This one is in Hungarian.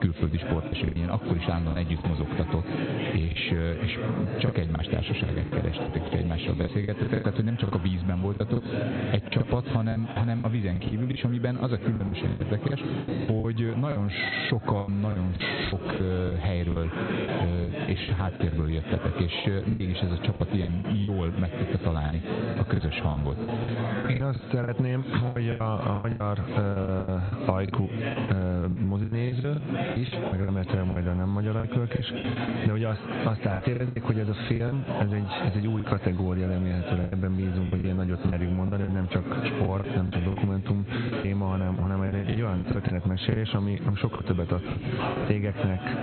külföldi sporteseményen akkor is állandóan együtt mozogtatok, és, és csak egymás társaságát kerestétek és egymással beszélgettetek, tehát hogy nem csak a vízben voltatok, egy csapat, hanem hanem a vizen kívül is, amiben az a különösen érdekes, hogy nagyon sokan, nagyon sok uh, helyről uh, és háttérből jöttetek, és uh, mégis ez a csapat ilyen jól meg tudta találni a közös hangot. Én azt szeretném, hogy a, a magyar aiku uh, uh, mozinéző, is, meg remélhetőleg majd a nem magyar is, de hogy azt, azt átérezzék, hogy ez a film, ez egy, ez egy, új kategória remélhetőleg, ebben bízunk, hogy ilyen nagyot merjük mondani, hogy nem csak sport, nem csak dokumentum téma, hanem, hanem ez egy, egy olyan történetmesélés, ami, ami sokkal többet adhat cégeknek,